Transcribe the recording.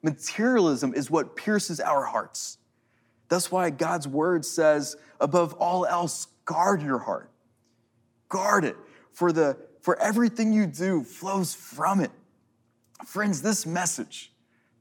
Materialism is what pierces our hearts. That's why God's word says, above all else, guard your heart, guard it, for, the, for everything you do flows from it. Friends, this message